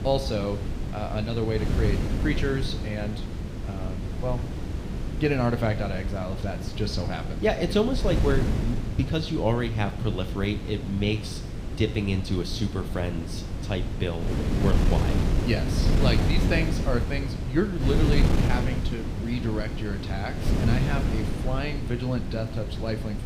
also. Uh, another way to create creatures and um, well get an artifact out of exile if that's just so happens yeah it's almost know. like where you because you already have proliferate it makes dipping into a super friends type build worthwhile yes like these things are things you're literally having to redirect your attacks and i have a flying vigilant death touch lifelink